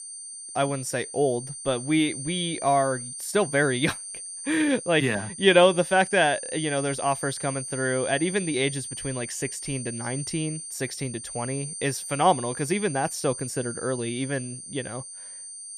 i wouldn't say old but we we are still very young like, yeah. you know, the fact that, you know, there's offers coming through at even the ages between like 16 to 19, 16 to 20 is phenomenal because even that's still considered early. Even, you know,